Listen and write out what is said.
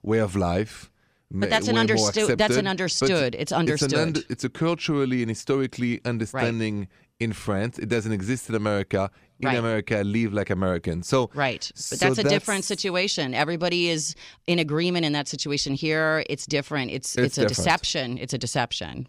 way of life but that's way an way understood that's an understood but it's understood it's an und- it's a culturally and historically understanding right. in france it doesn't exist in america Right. In America, leave like Americans. So, right. But so that's a that's, different situation. Everybody is in agreement in that situation. Here, it's different. It's, it's, it's different. a deception. It's a deception.